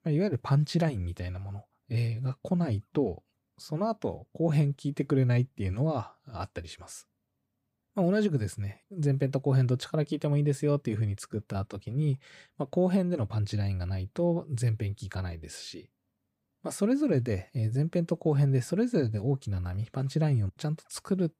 いわゆるパンチラインみたいなものが来ないと、その後後編聞いてくれないっていうのはあったりします。同じくですね、前編と後編どっちから聞いてもいいですよっていうふうに作った時に、後編でのパンチラインがないと前編聞かないですし、それぞれで、前編と後編でそれぞれで大きな波、パンチラインをちゃんと作る